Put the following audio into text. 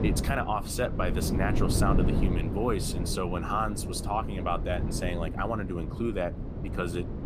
It's kind of offset by this natural sound of the human voice. And so when Hans was talking about that and saying, like, I wanted to include that because it,